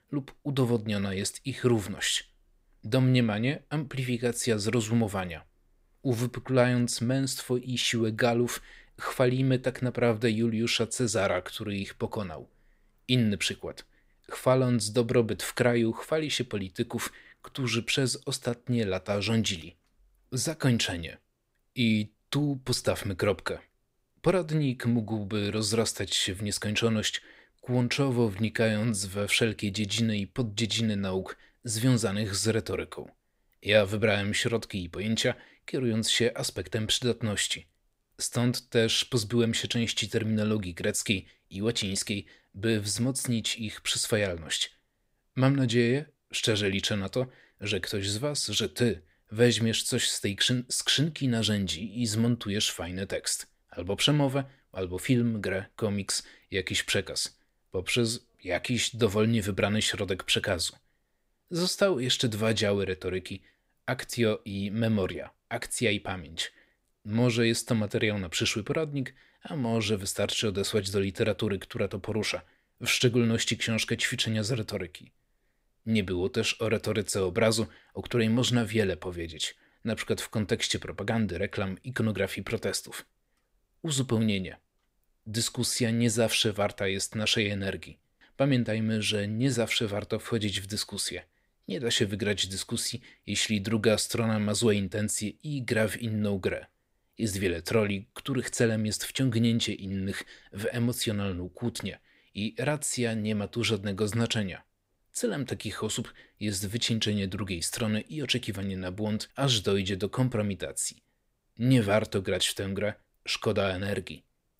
lub udowodniona jest ich równość. Domniemanie amplifikacja zrozumowania. Uwypuklając męstwo i siłę galów, chwalimy tak naprawdę Juliusza Cezara, który ich pokonał. Inny przykład. Chwaląc dobrobyt w kraju, chwali się polityków, którzy przez ostatnie lata rządzili. Zakończenie. I tu postawmy kropkę. Poradnik mógłby rozrastać się w nieskończoność, kłączowo wnikając we wszelkie dziedziny i poddziedziny nauk związanych z retoryką. Ja wybrałem środki i pojęcia, kierując się aspektem przydatności. Stąd też pozbyłem się części terminologii greckiej i łacińskiej, by wzmocnić ich przyswajalność. Mam nadzieję, szczerze liczę na to, że ktoś z was, że ty, weźmiesz coś z tej krzyn- skrzynki narzędzi i zmontujesz fajny tekst albo przemowę, albo film, grę, komiks, jakiś przekaz, poprzez jakiś dowolnie wybrany środek przekazu. Zostały jeszcze dwa działy retoryki akcio i memoria, akcja i pamięć. Może jest to materiał na przyszły poradnik, a może wystarczy odesłać do literatury, która to porusza, w szczególności książkę ćwiczenia z retoryki. Nie było też o retoryce obrazu, o której można wiele powiedzieć, na przykład w kontekście propagandy, reklam, ikonografii protestów. Uzupełnienie. Dyskusja nie zawsze warta jest naszej energii. Pamiętajmy, że nie zawsze warto wchodzić w dyskusję. Nie da się wygrać dyskusji, jeśli druga strona ma złe intencje i gra w inną grę. Jest wiele troli, których celem jest wciągnięcie innych w emocjonalną kłótnię, i racja nie ma tu żadnego znaczenia. Celem takich osób jest wycieńczenie drugiej strony i oczekiwanie na błąd, aż dojdzie do kompromitacji. Nie warto grać w tę grę szkoda energii.